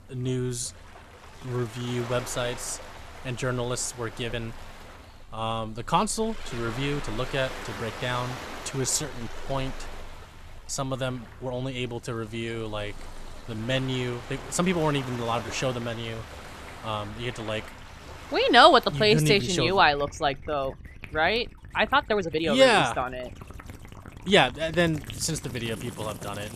news review websites and journalists were given um, the console to review to look at to break down to a certain point some of them were only able to review like the menu they some people weren't even allowed to show the menu um, you had to like we know what the you PlayStation UI that. looks like though, right? I thought there was a video yeah. released on it. Yeah, then since the video people have done it.